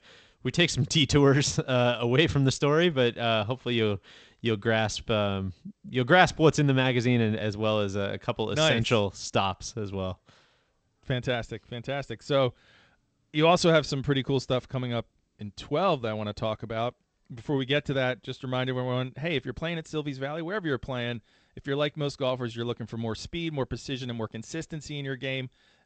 we take some detours uh, away from the story, but uh, hopefully you you'll you'll grasp, um, you'll grasp what's in the magazine and, as well as a couple nice. essential stops as well. Fantastic, fantastic. So you also have some pretty cool stuff coming up in 12 that I want to talk about. Before we get to that, just remind everyone: Hey, if you're playing at Sylvie's Valley, wherever you're playing, if you're like most golfers, you're looking for more speed, more precision, and more consistency in your game.